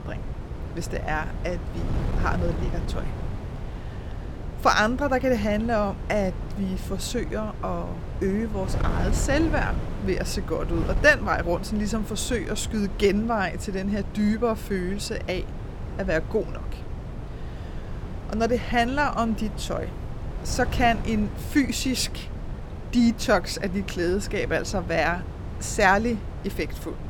hvis det er, at vi har noget lækkert tøj. For andre, der kan det handle om, at vi forsøger at øge vores eget selvværd ved at se godt ud. Og den vej rundt, så ligesom forsøger at skyde genvej til den her dybere følelse af at være god nok. Og når det handler om dit tøj, så kan en fysisk detox af dit klædeskab altså være særlig effektfuld